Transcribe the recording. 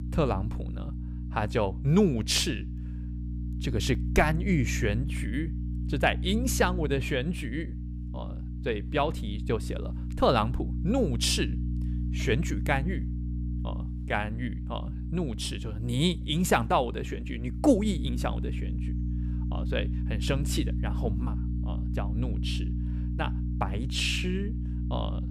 特朗普呢？他就怒斥，这个是干预选举，这在影响我的选举哦。所以标题就写了“特朗普怒斥选举干预”，哦，干预哦，怒斥就是你影响到我的选举，你故意影响我的选举哦，所以很生气的，然后骂哦，叫怒斥那。白痴，呃